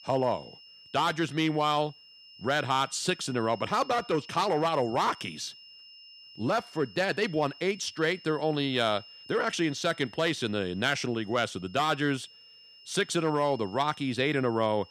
hello. Dodgers meanwhile Red hot, six in a row. But how about those Colorado Rockies, left for dead? They've won eight straight. They're only, uh, they're actually in second place in the National League West So the Dodgers, six in a row. The Rockies, eight in a row.